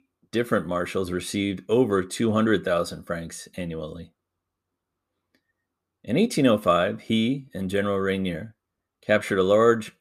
different marshals received over 200,000 francs annually. In 1805, he and General Rainier captured a large